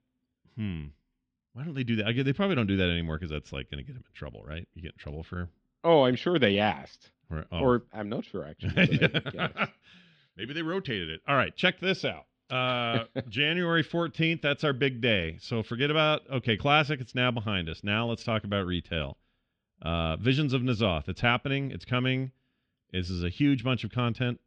Hmm. Why don't they do that? I guess They probably don't do that anymore because that's like going to get them in trouble, right? You get in trouble for. Oh, I'm sure they asked. Or, oh. or I'm not sure, actually. yeah. Maybe they rotated it. All right, check this out. Uh, January 14th—that's our big day. So forget about. Okay, classic. It's now behind us. Now let's talk about retail. Uh, Visions of Nazoth. It's happening. It's coming. This is a huge bunch of content.